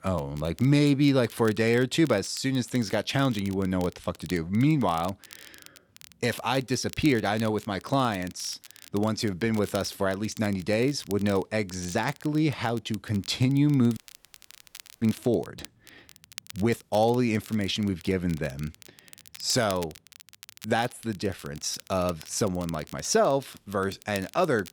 own. Like maybe like for a day or two, but as soon as things got challenging, you wouldn't know what the fuck to do." Meanwhile, if I disappeared, I know with my clients, the ones who have been with us for at least ninety days, would know exactly how to continue moving forward with all the information we've given them. So. That's the difference of someone like myself vers- and other